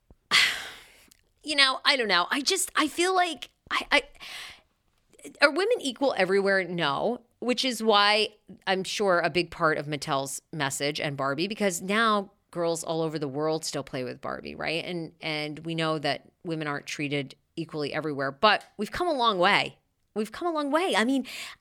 You know, I don't know. I just I feel like I I are women equal everywhere? No, which is why I'm sure a big part of Mattel's message and Barbie because now girls all over the world still play with Barbie, right? And and we know that women aren't treated equally everywhere, but we've come a long way. We've come a long way. I mean,